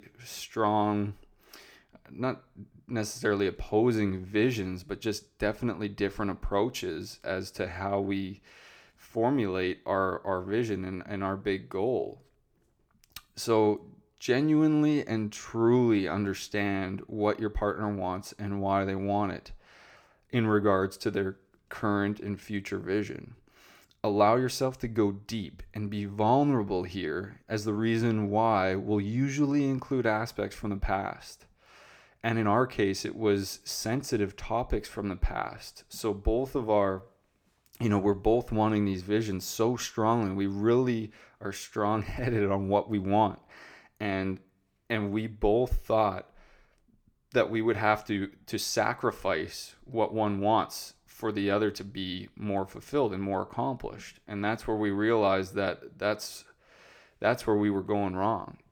strong not necessarily opposing visions but just definitely different approaches as to how we formulate our our vision and and our big goal. So Genuinely and truly understand what your partner wants and why they want it in regards to their current and future vision. Allow yourself to go deep and be vulnerable here, as the reason why will usually include aspects from the past. And in our case, it was sensitive topics from the past. So, both of our, you know, we're both wanting these visions so strongly. We really are strong headed on what we want and and we both thought that we would have to to sacrifice what one wants for the other to be more fulfilled and more accomplished and that's where we realized that that's that's where we were going wrong